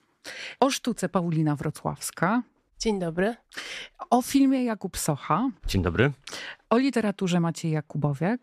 O sztuce Paulina Wrocławska. Dzień dobry. O filmie Jakub Socha. Dzień dobry. O literaturze Maciej